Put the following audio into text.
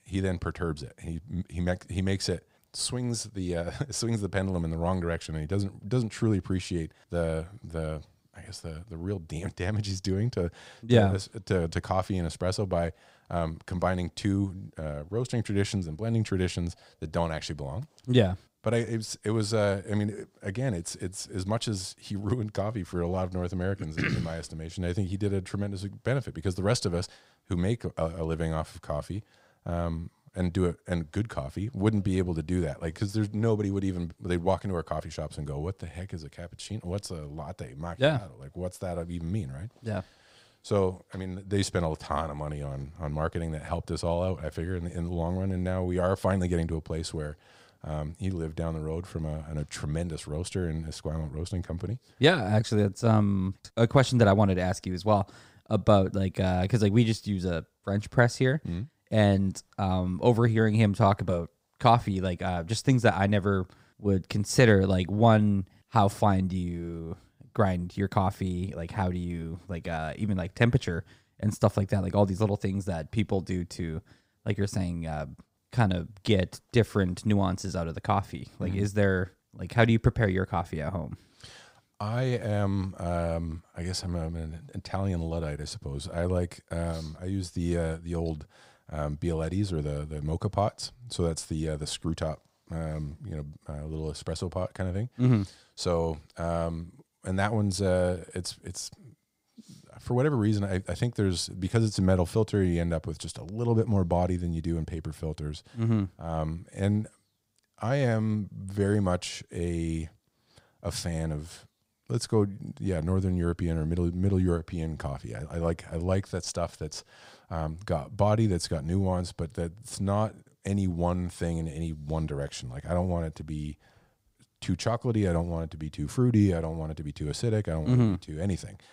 he then perturbs it. He he, make, he makes it swings the uh, swings the pendulum in the wrong direction. And he doesn't doesn't truly appreciate the the I guess the the real damn damage he's doing to to yeah. this, to, to coffee and espresso by um, combining two uh, roasting traditions and blending traditions that don't actually belong. Yeah. But I, it was, it was uh, I mean, it, again, it's it's as much as he ruined coffee for a lot of North Americans, in my estimation, I think he did a tremendous benefit because the rest of us who make a, a living off of coffee um, and do it and good coffee wouldn't be able to do that. Like, because there's nobody would even, they'd walk into our coffee shops and go, what the heck is a cappuccino? What's a latte? Macchiato? Yeah. Like, what's that even mean, right? Yeah. So, I mean, they spent a ton of money on, on marketing that helped us all out, I figure, in the, in the long run. And now we are finally getting to a place where, um, he lived down the road from a, and a tremendous roaster in esquimalt roasting company yeah actually that's um, a question that i wanted to ask you as well about like because uh, like we just use a french press here mm-hmm. and um overhearing him talk about coffee like uh just things that i never would consider like one how fine do you grind your coffee like how do you like uh even like temperature and stuff like that like all these little things that people do to like you're saying uh kind of get different nuances out of the coffee like mm-hmm. is there like how do you prepare your coffee at home i am um i guess I'm, I'm an italian luddite i suppose i like um i use the uh the old um bialettis or the the mocha pots so that's the uh the screw top um you know a uh, little espresso pot kind of thing mm-hmm. so um and that one's uh it's it's for whatever reason I, I think there's because it's a metal filter you end up with just a little bit more body than you do in paper filters mm-hmm. um and i am very much a a fan of let's go yeah northern european or middle middle european coffee I, I like i like that stuff that's um got body that's got nuance but that's not any one thing in any one direction like i don't want it to be too chocolatey. I don't want it to be too fruity. I don't want it to be too acidic. I don't mm-hmm. want it to be too anything.